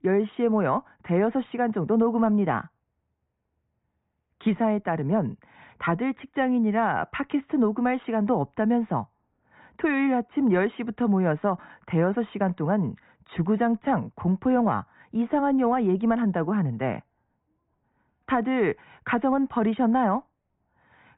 10시에 모여 대여섯 시간 정도 녹음합니다. 기사에 따르면 다들 직장인이라 팟캐스트 녹음할 시간도 없다면서 토요일 아침 10시부터 모여서 대여섯 시간 동안 주구장창 공포영화, 이상한 영화 얘기만 한다고 하는데 다들 가정은 버리셨나요?